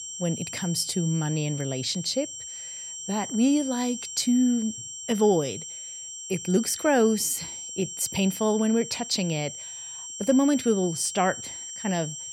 when it comes to money and relationship that we like to avoid. it looks gross. it's painful when we're touching it. but the moment we will start, kind of